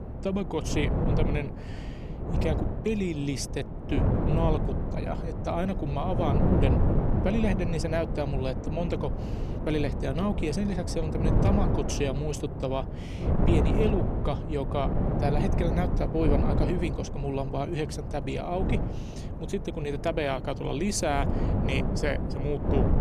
Tabagotchi on tämmöinen ikään kuin pelillistetty nalkuttaja, että aina kun mä avaan uuden välilehden, niin se näyttää mulle, että montako välilehteä on auki ja sen lisäksi siellä on tämmöinen tamakotsia muistuttava pieni elukka, joka tällä hetkellä näyttää voivan aika hyvin, koska mulla on vain yhdeksän tabia auki, mutta sitten kun niitä tabeja alkaa tulla lisää, niin se, se muuttuu